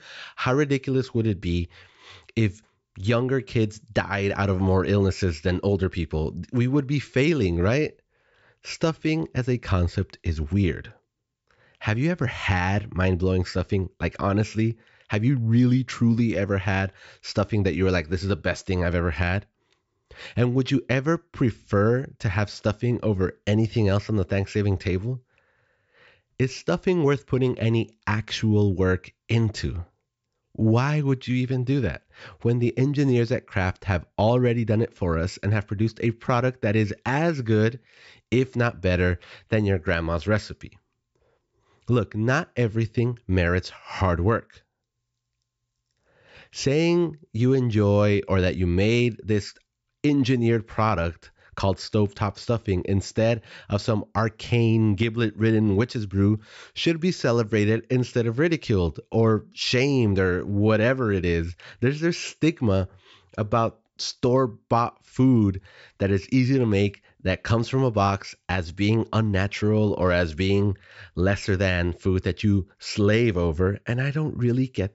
how ridiculous would it be if younger kids died out of more illnesses than older people. We would be failing, right? Stuffing as a concept is weird. Have you ever had mind-blowing stuffing like honestly? Have you really truly ever had stuffing that you were like this is the best thing I've ever had? And would you ever prefer to have stuffing over anything else on the Thanksgiving table? Is stuffing worth putting any actual work into? Why would you even do that when the engineers at Kraft have already done it for us and have produced a product that is as good, if not better, than your grandma's recipe? Look, not everything merits hard work. Saying you enjoy or that you made this engineered product called stovetop stuffing instead of some arcane giblet ridden witch's brew should be celebrated instead of ridiculed or shamed or whatever it is. There's this stigma about store bought food that is easy to make that comes from a box as being unnatural or as being lesser than food that you slave over. And I don't really get